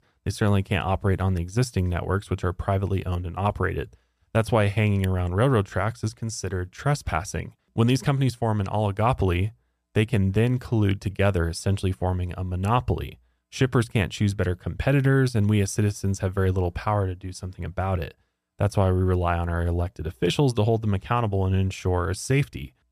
They certainly can't operate on the existing networks, which are privately owned and operated. That's why hanging around railroad tracks is considered trespassing. When these companies form an oligopoly, they can then collude together, essentially forming a monopoly. Shippers can't choose better competitors, and we as citizens have very little power to do something about it. That's why we rely on our elected officials to hold them accountable and ensure safety.